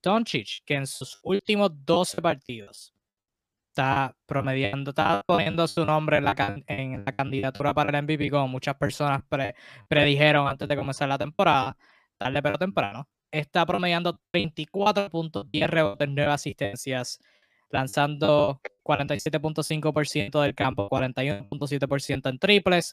Doncic, que en sus últimos 12 partidos está promediando, está poniendo su nombre en la, can- en la candidatura para el MVP, como muchas personas pre- predijeron antes de comenzar la temporada, tarde pero temprano. Está promediando 34.10 rebotes, 9 asistencias, lanzando 47.5% del campo, 41.7% en triples,